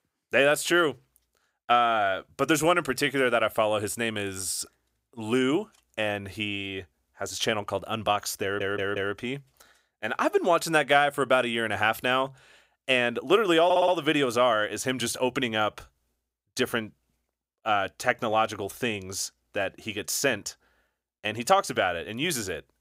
Hey, that's true. Uh, but there's one in particular that I follow. His name is Lou, and he has his channel called Unbox Therapy. And I've been watching that guy for about a year and a half now. And literally all the videos are is him just opening up different uh, technological things that he gets sent and he talks about it and uses it